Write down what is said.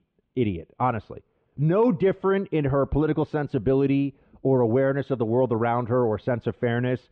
Idiot. Honestly, no different in her political sensibility. Or awareness of the world around her or sense of fairness,